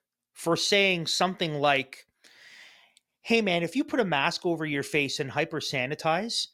for saying something like, Hey man, if you put a mask over your face and hypersanitize,